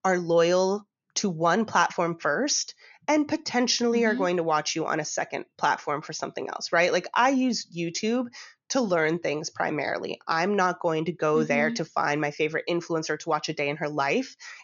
are loyal to one platform first. And potentially mm-hmm. are going to watch you on a second platform for something else, right? Like I use YouTube to learn things primarily. I'm not going to go mm-hmm. there to find my favorite influencer to watch a day in her life